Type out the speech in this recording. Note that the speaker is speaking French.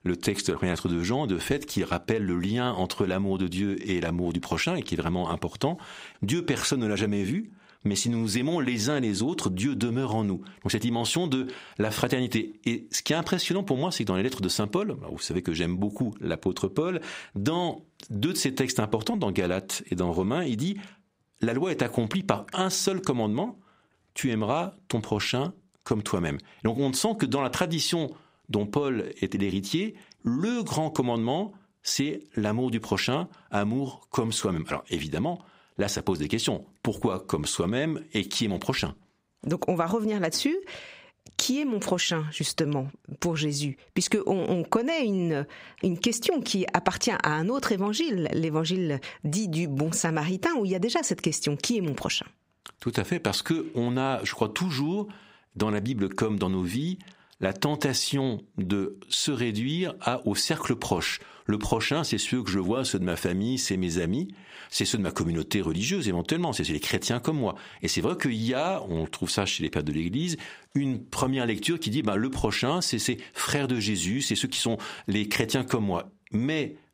le texte de la première lettre de Jean, de fait, qui rappelle le lien entre l'amour de Dieu et l'amour du prochain, et qui est vraiment important. Dieu, personne ne l'a jamais vu. Mais si nous aimons les uns les autres, Dieu demeure en nous. Donc cette dimension de la fraternité. Et ce qui est impressionnant pour moi, c'est que dans les lettres de Saint Paul, vous savez que j'aime beaucoup l'apôtre Paul, dans deux de ses textes importants, dans Galate et dans Romains, il dit, La loi est accomplie par un seul commandement, tu aimeras ton prochain comme toi-même. Donc on sent que dans la tradition dont Paul était l'héritier, le grand commandement, c'est l'amour du prochain, amour comme soi-même. Alors évidemment, Là, ça pose des questions. Pourquoi comme soi-même et qui est mon prochain Donc on va revenir là-dessus. Qui est mon prochain, justement, pour Jésus Puisqu'on on connaît une, une question qui appartient à un autre évangile, l'évangile dit du bon samaritain, où il y a déjà cette question. Qui est mon prochain Tout à fait, parce que on a, je crois toujours, dans la Bible comme dans nos vies, la tentation de se réduire à, au cercle proche. Le prochain, c'est ceux que je vois, ceux de ma famille, c'est mes amis c'est ceux de ma communauté religieuse, éventuellement, c'est les chrétiens comme moi. Et c'est vrai qu'il y a, on trouve ça chez les pères de l'église, une première lecture qui dit, bah, le prochain, c'est ses frères de Jésus, c'est ceux qui sont les chrétiens comme moi. Mais,